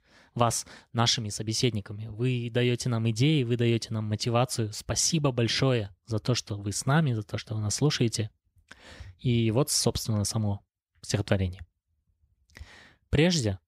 вас нашими собеседниками. Вы даете нам идеи, вы даете нам мотивацию. Спасибо большое за то, что вы с нами, за то, что вы нас слушаете. И вот, собственно, само стихотворение. Прежде